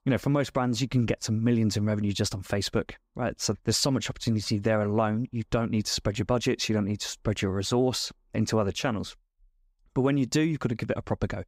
you know for most brands you can get some millions in revenue just on facebook right so there's so much opportunity there alone you don't need to spread your budgets you don't need to spread your resource into other channels but when you do you've got to give it a proper go